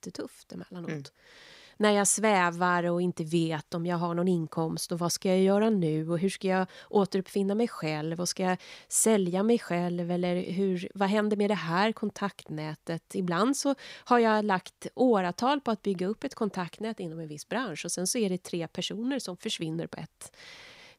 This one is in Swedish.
emellanåt. Mm. När jag svävar och inte vet om jag har någon inkomst. Och vad ska jag göra nu och Hur ska jag återuppfinna mig själv? Och ska jag sälja mig själv? eller hur, Vad händer med det här kontaktnätet? Ibland så har jag lagt åratal på att bygga upp ett kontaktnät inom en viss bransch och sen så är det tre personer som försvinner på ett,